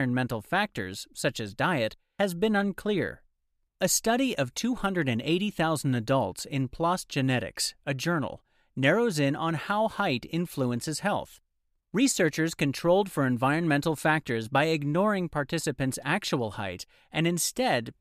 factors, such as diet, has been unclear. A study of two hundred and eighty thousand adults in PLOS genetics, a journal, narrows in on how height influences health. Researchers controlled for environmental factors by ignoring participants' actual height and instead